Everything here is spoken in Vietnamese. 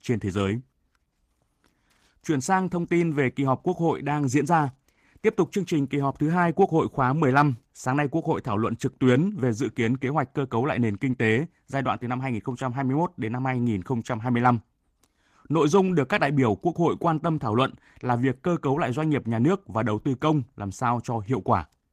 trên thế giới. Chuyển sang thông tin về kỳ họp quốc hội đang diễn ra. Tiếp tục chương trình kỳ họp thứ hai quốc hội khóa 15. Sáng nay, quốc hội thảo luận trực tuyến về dự kiến kế hoạch cơ cấu lại nền kinh tế giai đoạn từ năm 2021 đến năm 2025. Nội dung được các đại biểu quốc hội quan tâm thảo luận là việc cơ cấu lại doanh nghiệp nhà nước và đầu tư công làm sao cho hiệu quả,